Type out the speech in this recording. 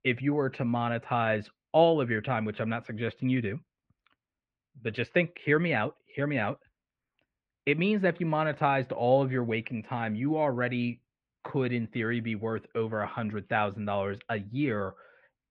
If you were to monetize all of your time, which I'm not suggesting you do, but just think, hear me out, hear me out. It means that if you monetized all of your waking time, you already could, in theory, be worth over $100,000 a year.